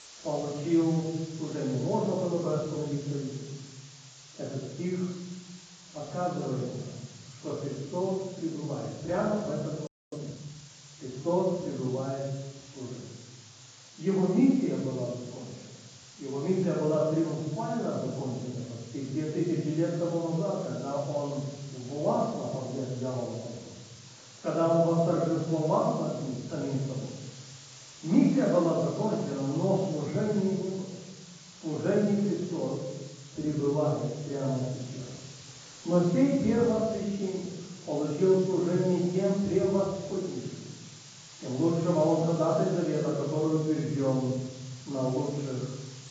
получил служение. Можно было бы остановиться и здесь. Этот стих показывает нам, что Христос пребывает прямо в этот момент. Христос пребывает в служении. Его миссия была закончена. Его миссия была триумфально закончена почти две тысячи лет тому назад, когда он властно подверг дьявола позору, когда он восторжествовал над ним самим собой. Миссия была закончена, но служения не было. В служении Христос пребывает прямо сейчас. Но сей первосвященник получил служение тем превосходнейшее, чем лучшего Он ходатай Завета, который утвержден на лучших